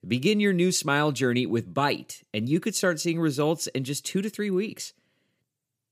Begin your new smile journey with Bite, and you could start seeing results in just two to three weeks.